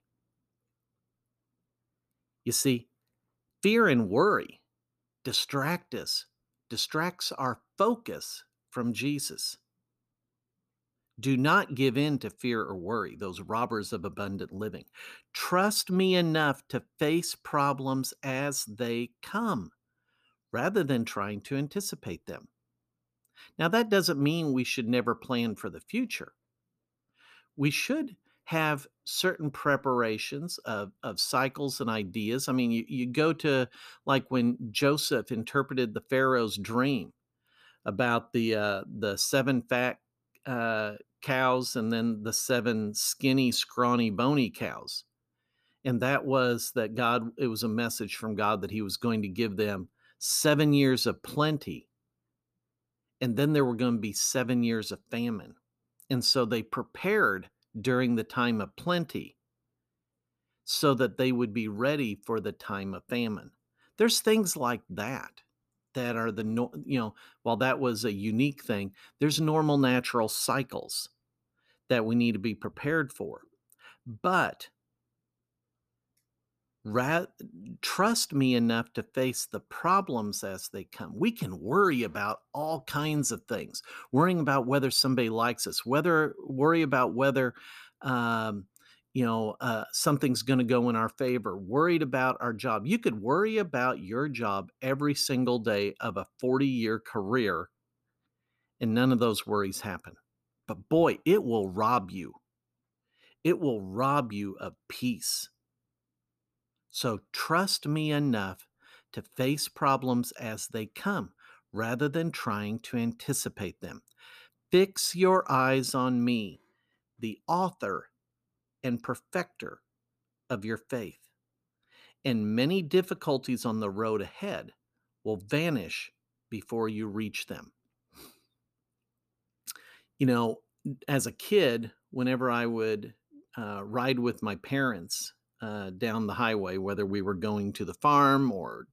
you see fear and worry distract us distracts our focus from jesus do not give in to fear or worry those robbers of abundant living trust me enough to face problems as they come rather than trying to anticipate them now that doesn't mean we should never plan for the future we should have certain preparations of, of cycles and ideas. I mean you, you go to like when Joseph interpreted the Pharaoh's dream about the uh, the seven fat uh, cows and then the seven skinny scrawny bony cows and that was that God it was a message from God that he was going to give them seven years of plenty and then there were going to be seven years of famine and so they prepared, during the time of plenty, so that they would be ready for the time of famine. There's things like that that are the, you know, while that was a unique thing, there's normal natural cycles that we need to be prepared for. But Ra- Trust me enough to face the problems as they come. We can worry about all kinds of things: worrying about whether somebody likes us, whether worry about whether um, you know uh, something's going to go in our favor. Worried about our job. You could worry about your job every single day of a forty-year career, and none of those worries happen. But boy, it will rob you. It will rob you of peace. So, trust me enough to face problems as they come, rather than trying to anticipate them. Fix your eyes on me, the author and perfecter of your faith, and many difficulties on the road ahead will vanish before you reach them. you know, as a kid, whenever I would uh, ride with my parents, uh, down the highway, whether we were going to the farm or